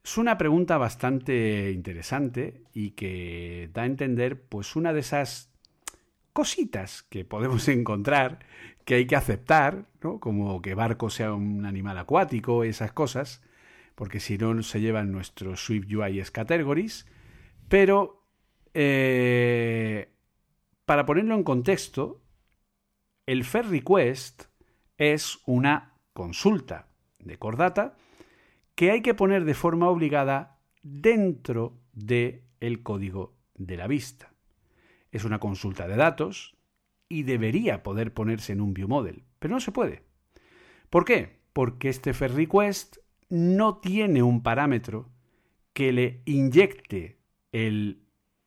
Es una pregunta bastante interesante y que da a entender, pues, una de esas cositas que podemos encontrar que hay que aceptar, ¿no? Como que barco sea un animal acuático, esas cosas, porque si no se llevan nuestros Swift UIs categories. Pero eh, para ponerlo en contexto. El fair request es una consulta de cordata que hay que poner de forma obligada dentro del de código de la vista. Es una consulta de datos y debería poder ponerse en un view model, pero no se puede. ¿Por qué? Porque este fair request no tiene un parámetro que le inyecte el